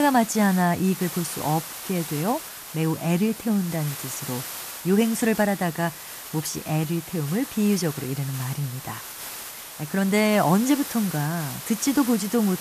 맞지 않아 이익을 볼수 없게 되어 매우 애를 태운다는 뜻으로 유행수를 바라다가 몹시 애를 태움을 비유적으로 이르는 말입니다. 그런데 언제부턴가 듣지도 보지도